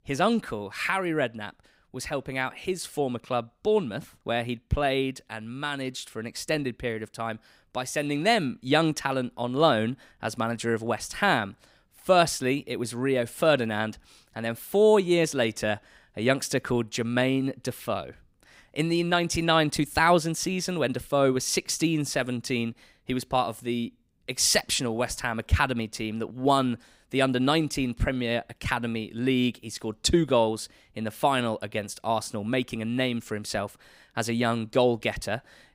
his uncle harry redknapp was helping out his former club bournemouth where he'd played and managed for an extended period of time by sending them young talent on loan as manager of west ham firstly it was rio ferdinand and then four years later a youngster called Jermaine Defoe. In the 99-2000 season when Defoe was 16-17, he was part of the exceptional West Ham Academy team that won the Under-19 Premier Academy League. He scored 2 goals in the final against Arsenal, making a name for himself as a young goal-getter.